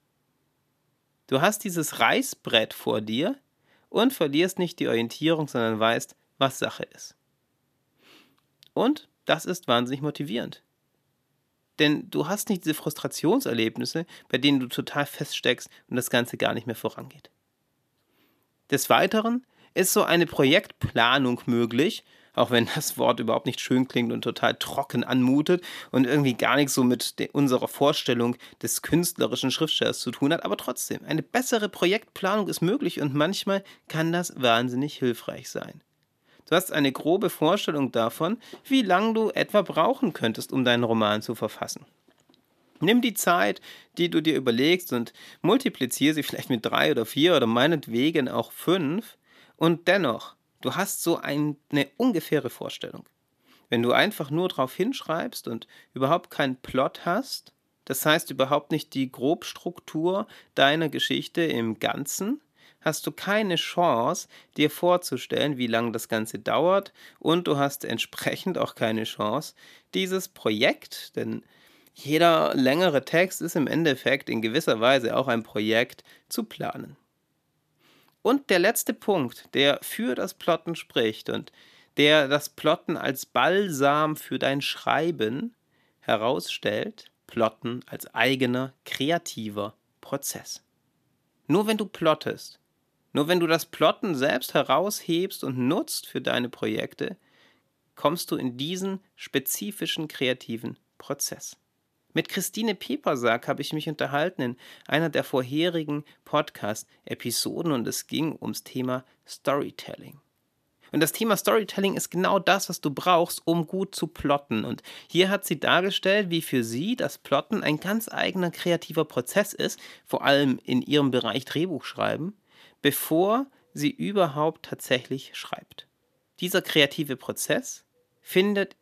Du hast dieses Reißbrett vor dir und verlierst nicht die Orientierung, sondern weißt, was Sache ist. Und das ist wahnsinnig motivierend. Denn du hast nicht diese Frustrationserlebnisse, bei denen du total feststeckst und das Ganze gar nicht mehr vorangeht. Des Weiteren ist so eine Projektplanung möglich, auch wenn das Wort überhaupt nicht schön klingt und total trocken anmutet und irgendwie gar nichts so mit de- unserer Vorstellung des künstlerischen Schriftstellers zu tun hat. Aber trotzdem, eine bessere Projektplanung ist möglich und manchmal kann das wahnsinnig hilfreich sein. Du hast eine grobe Vorstellung davon, wie lange du etwa brauchen könntest, um deinen Roman zu verfassen. Nimm die Zeit, die du dir überlegst, und multipliziere sie vielleicht mit drei oder vier oder meinetwegen auch fünf. Und dennoch, du hast so eine ungefähre Vorstellung. Wenn du einfach nur drauf hinschreibst und überhaupt keinen Plot hast, das heißt überhaupt nicht die Grobstruktur deiner Geschichte im Ganzen, hast du keine Chance, dir vorzustellen, wie lange das Ganze dauert und du hast entsprechend auch keine Chance, dieses Projekt, denn jeder längere Text ist im Endeffekt in gewisser Weise auch ein Projekt, zu planen. Und der letzte Punkt, der für das Plotten spricht und der das Plotten als Balsam für dein Schreiben herausstellt, Plotten als eigener kreativer Prozess. Nur wenn du plottest, nur wenn du das Plotten selbst heraushebst und nutzt für deine Projekte, kommst du in diesen spezifischen kreativen Prozess. Mit Christine Pepersack habe ich mich unterhalten in einer der vorherigen Podcast-Episoden und es ging ums Thema Storytelling. Und das Thema Storytelling ist genau das, was du brauchst, um gut zu plotten. Und hier hat sie dargestellt, wie für sie das Plotten ein ganz eigener kreativer Prozess ist, vor allem in ihrem Bereich Drehbuchschreiben bevor sie überhaupt tatsächlich schreibt. Dieser kreative Prozess findet